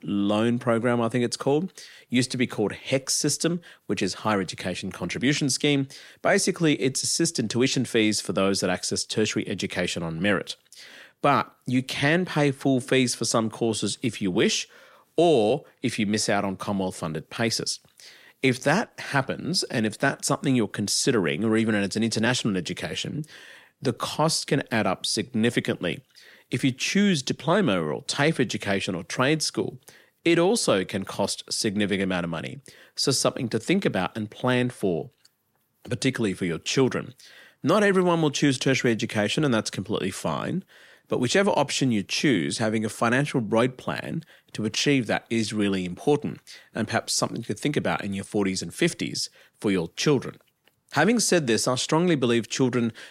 Loan Program, I think it's called. It used to be called HECS system, which is Higher Education Contribution Scheme. Basically, it's assistant tuition fees for those that access tertiary education on merit. But you can pay full fees for some courses if you wish, or if you miss out on Commonwealth-funded places if that happens and if that's something you're considering or even if it's an international education the cost can add up significantly if you choose diploma or tafe education or trade school it also can cost a significant amount of money so something to think about and plan for particularly for your children not everyone will choose tertiary education, and that's completely fine. But whichever option you choose, having a financial road plan to achieve that is really important, and perhaps something to think about in your 40s and 50s for your children. Having said this, I strongly believe children